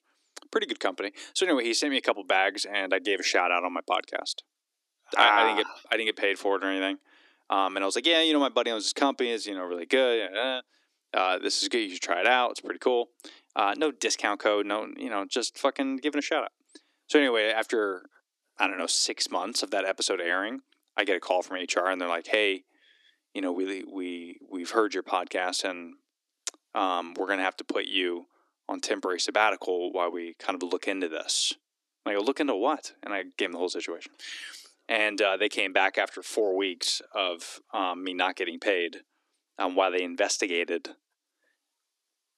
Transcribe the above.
Pretty good company. So anyway, he sent me a couple bags, and I gave a shout out on my podcast. Ah. I, I didn't get, I didn't get paid for it or anything. Um, and I was like, yeah, you know, my buddy owns this company. It's you know really good. Uh, this is good. You should try it out. It's pretty cool. Uh, no discount code. No, you know, just fucking giving a shout out. So anyway, after I don't know six months of that episode airing, I get a call from HR, and they're like, hey. You know, we we we've heard your podcast, and um, we're going to have to put you on temporary sabbatical while we kind of look into this. And I go, look into what, and I gave him the whole situation, and uh, they came back after four weeks of um, me not getting paid, and um, while they investigated,